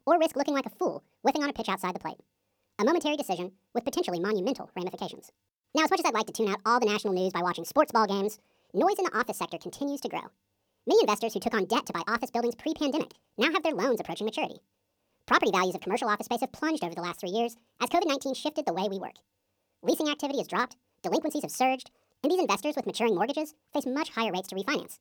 or risk looking like a fool whiffing on a pitch outside the plate. A momentary decision with potentially monumental ramifications. Now, as much as I'd like to tune out all the national news by watching sports ball games, noise in the office sector continues to grow. Many investors who took on debt to buy office buildings pre pandemic now have their loans approaching maturity. Property values of commercial office space have plunged over the last three years as COVID 19 shifted the way we work. Leasing activity has dropped, delinquencies have surged, and these investors with maturing mortgages face much higher rates to refinance